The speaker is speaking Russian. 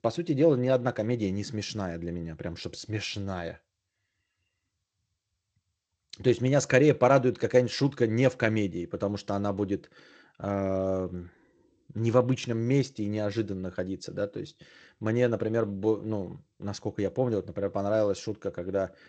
по сути дела, ни одна комедия не смешная для меня прям чтобы смешная. То есть меня скорее порадует какая-нибудь шутка не в комедии, потому что она будет э, не в обычном месте и неожиданно находиться, да. То есть мне, например, бо- ну, насколько я помню, вот, например, понравилась шутка, когда.